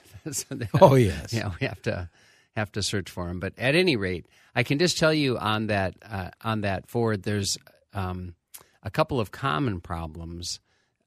so that, oh yes, yeah. We have to have to search for them. But at any rate, I can just tell you on that uh, on that Ford. There's um, a couple of common problems. Uh,